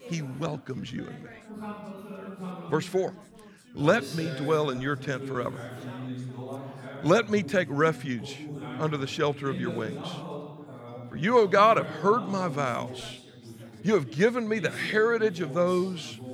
He welcomes you and me. Verse four, let me dwell in your tent forever. Let me take refuge under the shelter of your wings. For you, O God, have heard my vows. You have given me the heritage of those